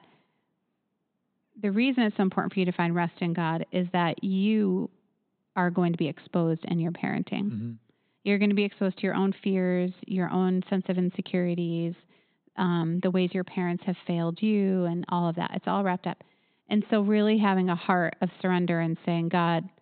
the reason it's so important for you to find rest in God is that you are going to be exposed in your parenting. Mm-hmm. You're going to be exposed to your own fears, your own sense of insecurities, um, the ways your parents have failed you, and all of that. It's all wrapped up. And so, really having a heart of surrender and saying, God,